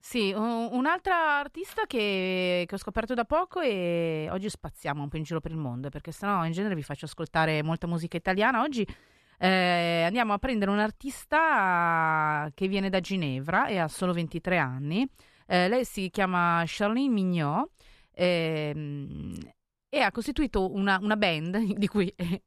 Sì, un, un'altra artista che, che ho scoperto da poco e oggi spaziamo un po' in giro per il mondo Perché sennò in genere vi faccio ascoltare molta musica italiana Oggi eh, andiamo a prendere un artista che viene da Ginevra e ha solo 23 anni eh, lei si chiama Charlene Mignot ehm, e ha costituito una, una band di cui è,